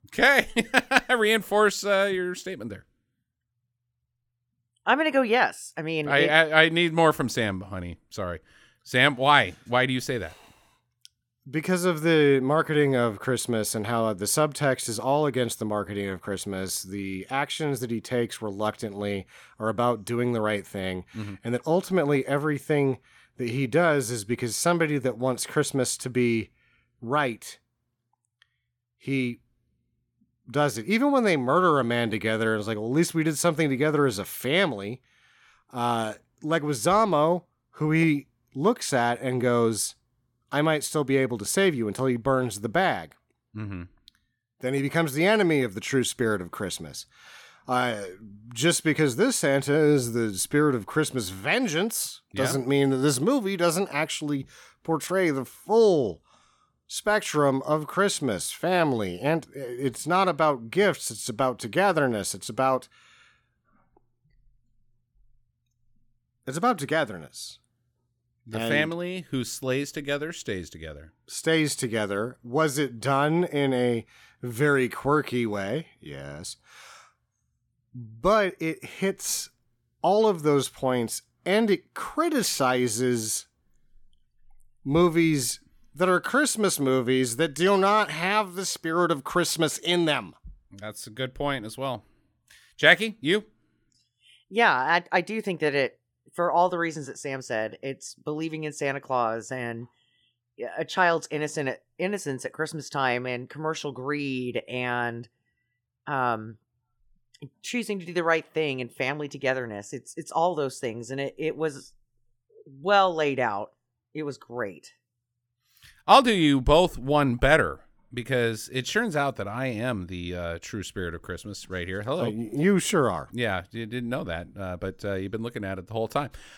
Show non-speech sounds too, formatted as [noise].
Okay. [laughs] Reinforce uh, your statement there. I'm going to go yes. I mean, I, it... I, I need more from Sam, honey. Sorry. Sam, why? Why do you say that? Because of the marketing of Christmas and how the subtext is all against the marketing of Christmas. The actions that he takes reluctantly are about doing the right thing. Mm-hmm. And that ultimately everything that he does is because somebody that wants Christmas to be. Right, he does it even when they murder a man together. It's like, well, at least we did something together as a family. Uh, like with Zamo, who he looks at and goes, I might still be able to save you until he burns the bag. Mm-hmm. Then he becomes the enemy of the true spirit of Christmas. Uh, just because this Santa is the spirit of Christmas vengeance doesn't yep. mean that this movie doesn't actually portray the full. Spectrum of Christmas family, and it's not about gifts, it's about togetherness, it's about it's about togetherness. The and family who slays together stays together, stays together. Was it done in a very quirky way? Yes, but it hits all of those points and it criticizes movies. That are Christmas movies that do not have the spirit of Christmas in them. That's a good point as well. Jackie, you yeah, I, I do think that it for all the reasons that Sam said, it's believing in Santa Claus and a child's innocent innocence at Christmas time and commercial greed and um, choosing to do the right thing and family togetherness it's it's all those things and it, it was well laid out. it was great. I'll do you both one better because it turns out that I am the uh, true spirit of Christmas right here. Hello, oh, you sure are. Yeah, you didn't know that, uh, but uh, you've been looking at it the whole time.